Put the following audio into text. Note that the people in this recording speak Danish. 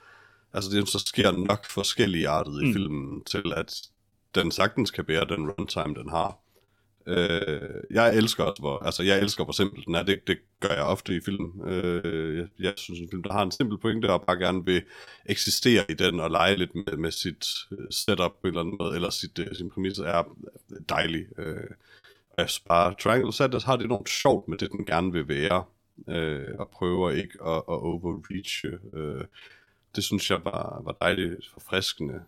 Altså det er, så sker nok forskellige arter i filmen mm. til at den sagtens kan bære den runtime den har. Øh, jeg elsker også hvor, altså jeg elsker hvor den er. Det, det gør jeg ofte i film. Øh, jeg, jeg synes en film der har en simpel pointe og bare gerne vil eksistere i den og lege lidt med med sit setup på en eller anden måde eller sit, uh, sin præmis er dejlig. Øh, og jeg sparer. Trangelandet har det nogen sjovt med det den gerne vil være øh, og prøver ikke at, at overreach. Øh, det, synes jeg, var, var dejligt forfriskende.